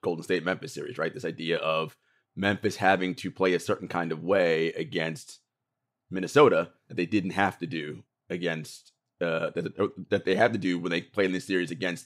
Golden State Memphis series, right? This idea of Memphis having to play a certain kind of way against Minnesota that they didn't have to do against, uh that they had to do when they play in this series against